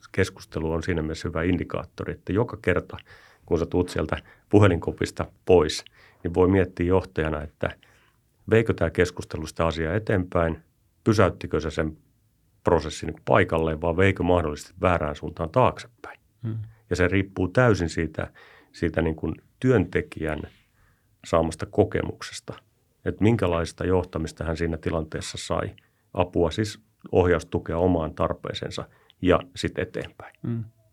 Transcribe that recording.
keskustelu on siinä mielessä hyvä indikaattori, että joka kerta kun sä tuut sieltä puhelinkopista pois – niin Voi miettiä johtajana, että veikö tämä keskustelu sitä asiaa eteenpäin, pysäyttikö se sen prosessin paikalleen, vaan veikö mahdollisesti väärään suuntaan taaksepäin. Hmm. Ja Se riippuu täysin siitä, siitä niin kuin työntekijän saamasta kokemuksesta, että minkälaista johtamista hän siinä tilanteessa sai apua, siis ohjaustukea omaan tarpeeseensa ja sitten eteenpäin. Hmm.